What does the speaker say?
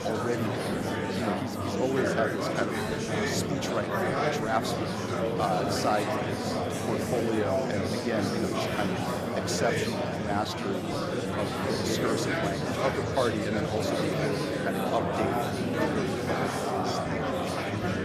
already involved in. You know, he's he's always had this kind of speechwriter, draftsman uh, side to his portfolio. And again, you know, this kind of exceptional mastery of the discursive language of the party, and then also the ability to kind of update it in very clever ways that